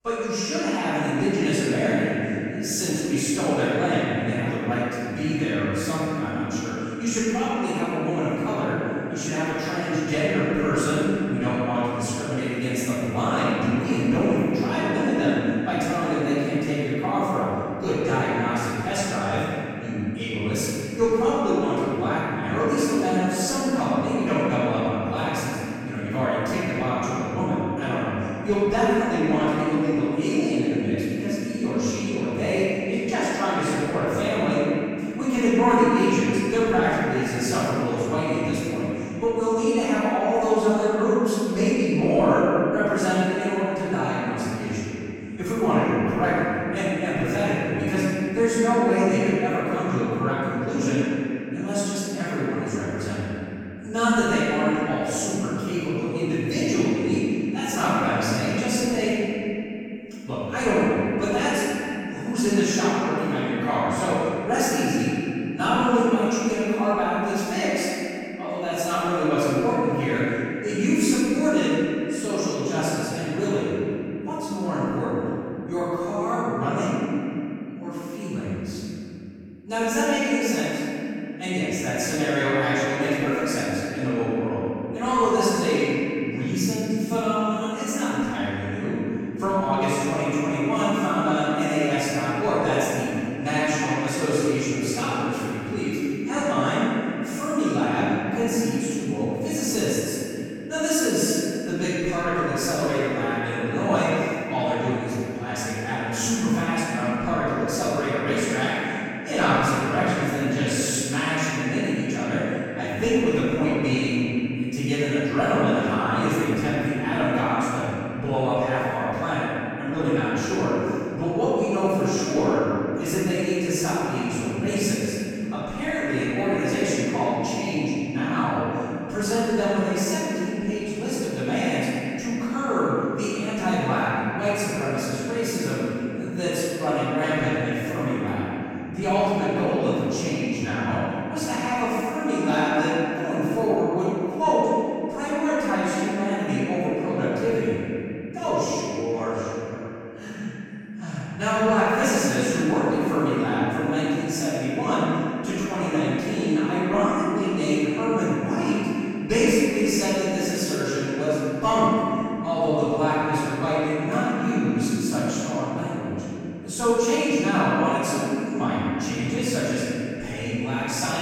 But you should have an indigenous American since we stole their land. I mean, they have the right to be there or something. I'm not sure. You should probably have a woman of color. You should have a transgender person. We don't want to discriminate against the blind, do we? And don't even try to limit them by telling them they can't take your car for a good diagnostic test drive. You ableist. You'll probably want a black man, or at least a man of some color. Maybe don't double up on black since, you know, you've already ticked the box with a woman. I don't know. You'll definitely want an illegal alien in the mix because he or she or they is just trying to support a family. We can ignore the Asians. They're practically as insufferable as whitey at this point. But we'll need to have all those other groups, maybe more, represented in order to diagnose the issue. If we want to do it correctly and empathetically, because there's no way they could ever come to a correct conclusion unless just everyone is represented. Not that they aren't all super capable individually. That's not what I'm saying. Just that they look, I don't know, but that's who's in the shop working on your car. So rest easy. Not only might you get a car back that's fixed, although that's not really what's important here, you've supported social justice and really. What's more important, your car running, or feelings? Now, does that make any sense? And yes, that scenario actually makes perfect sense in the woke world. And although this is a recent phenomenon, it's not entirely new. From August 2021, found on NAS.org. That's the National Association of Scholars for you plebes. Headline: Fermilab Concedes to Woke Physicists. Now, this is the big particle accelerator lab in Illinois. All they're doing is blasting atoms super fast around a particle accelerator racetrack in opposite directions, then just smashing them into each other. I think, with the point being to get an adrenaline high as they tempt the atom gods to blow up half of our planet. I'm really not sure. But what we know for sure. Is that they need to stop being so racist. Apparently, an organization called Change Now presented them with a 17 page list of demands to curb the anti black white supremacist racism that's running rampant at Fermilab. The ultimate goal of Change Now was to have a Fermilab that going forward would, quote, prioritize humanity over productivity. Oh, sure, sure. Now, a black physicist who worked at Fermilab from 1971 to 2019, ironically named Herman White, basically said that this assertion was bunk, although the black Mr. White did not use such strong language. So Change Now wanted some minor changes, such as paying black